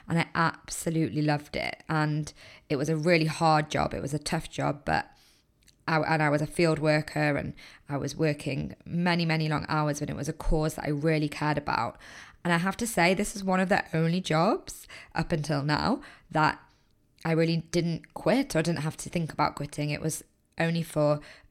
and I absolutely loved it. And it was a really hard job, it was a tough job, but. I, and I was a field worker, and I was working many, many long hours. When it was a cause that I really cared about, and I have to say, this is one of the only jobs up until now that I really didn't quit or didn't have to think about quitting. It was only for